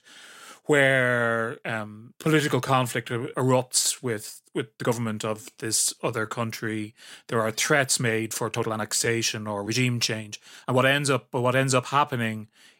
Where um, political conflict erupts with, with the government of this other country, there are threats made for total annexation or regime change. And what ends, up, what ends up happening